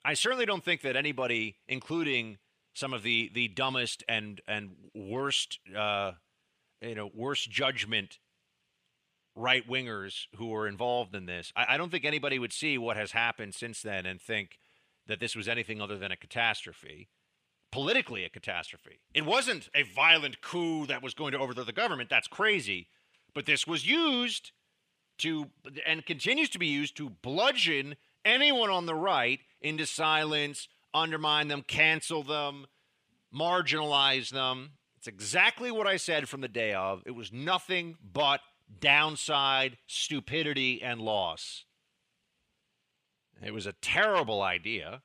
I certainly don't think that anybody, including some of the the dumbest and and worst uh, you know worst judgment right wingers who were involved in this, I, I don't think anybody would see what has happened since then and think that this was anything other than a catastrophe. Politically, a catastrophe. It wasn't a violent coup that was going to overthrow the government. That's crazy. But this was used to, and continues to be used to bludgeon anyone on the right into silence, undermine them, cancel them, marginalize them. It's exactly what I said from the day of. It was nothing but downside, stupidity, and loss. It was a terrible idea